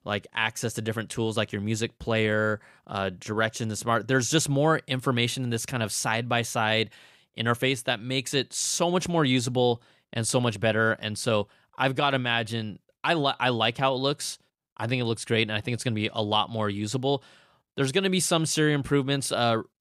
like access to different tools like your music player uh, direction to smart there's just more information in this kind of side by side interface that makes it so much more usable and so much better, and so I've got to imagine. I li- I like how it looks. I think it looks great, and I think it's going to be a lot more usable. There's going to be some Siri improvements. Uh,